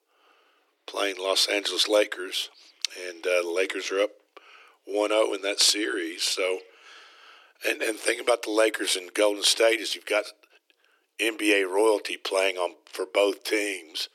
playing Los Angeles Lakers, and uh, the Lakers are up 1-0 in that series. So, and and thing about the Lakers and Golden State is you've got NBA royalty playing on for both teams,